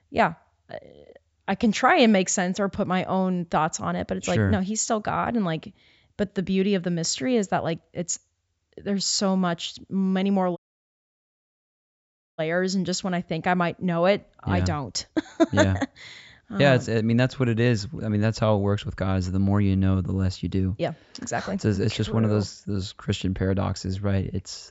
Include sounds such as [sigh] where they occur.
yeah i can try and make sense or put my own thoughts on it but it's sure. like no he's still god and like but the beauty of the mystery is that like it's there's so much, many more layers, and just when I think I might know it, yeah. I don't. [laughs] yeah, yeah. It's, I mean, that's what it is. I mean, that's how it works with God. Is the more you know, the less you do. Yeah, exactly. So it's just True. one of those those Christian paradoxes, right? It's